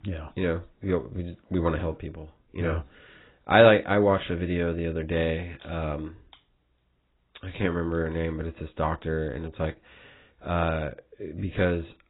You know, we we we want to help people, you know. Yeah. I like I watched a video the other day, um, I can't remember her name, but it's this doctor, and it's like uh because